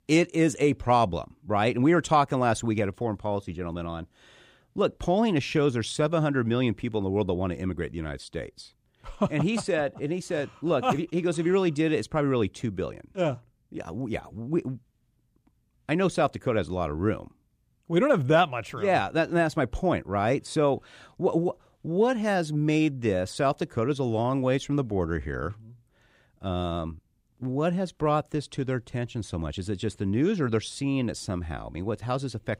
It is a problem, right? And we were talking last week at a foreign policy gentleman on. Look, polling shows there's 700 million people in the world that want to immigrate to the United States, and he said, and he said, look, if you, he goes, if you really did it, it's probably really two billion. Yeah, yeah, yeah. We, I know South Dakota has a lot of room. We don't have that much room. Yeah, that, and that's my point, right? So, wh- wh- what has made this South Dakota is a long ways from the border here. Mm-hmm. Um, what has brought this to their attention so much? Is it just the news, or they're seeing it somehow? I mean, what, how's this